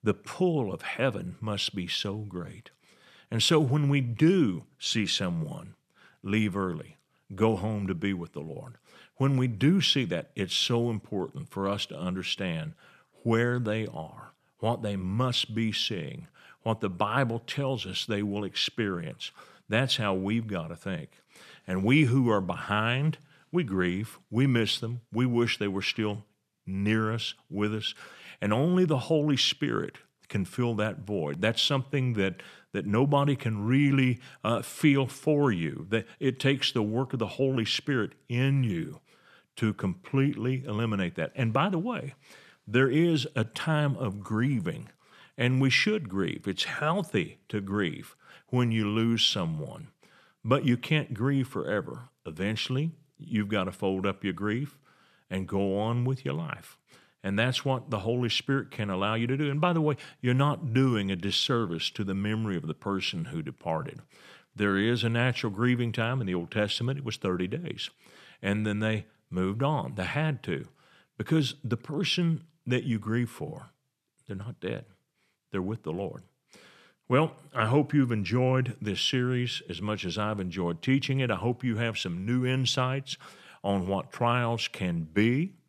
The pull of heaven must be so great. And so when we do see someone leave early, Go home to be with the Lord. When we do see that, it's so important for us to understand where they are, what they must be seeing, what the Bible tells us they will experience. That's how we've got to think. And we who are behind, we grieve, we miss them, we wish they were still near us, with us. And only the Holy Spirit can fill that void. That's something that that nobody can really uh, feel for you that it takes the work of the holy spirit in you to completely eliminate that and by the way there is a time of grieving and we should grieve it's healthy to grieve when you lose someone but you can't grieve forever eventually you've got to fold up your grief and go on with your life and that's what the Holy Spirit can allow you to do. And by the way, you're not doing a disservice to the memory of the person who departed. There is a natural grieving time in the Old Testament, it was 30 days. And then they moved on, they had to. Because the person that you grieve for, they're not dead, they're with the Lord. Well, I hope you've enjoyed this series as much as I've enjoyed teaching it. I hope you have some new insights on what trials can be.